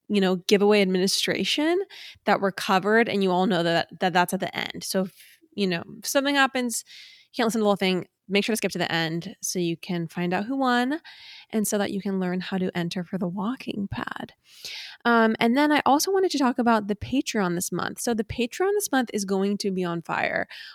you know, giveaway administration, that we're covered and you all know that, that that's at the end. So, if, you know, if something happens, you can't listen to the little thing. Make sure to skip to the end so you can find out who won and so that you can learn how to enter for the walking pad. Um, and then I also wanted to talk about the Patreon this month. So, the Patreon this month is going to be on fire.